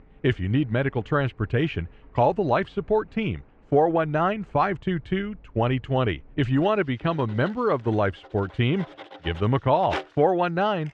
If you need medical transportation, call the life support team, 419 522 2020. If you want to become a member of the life support team, give them a call,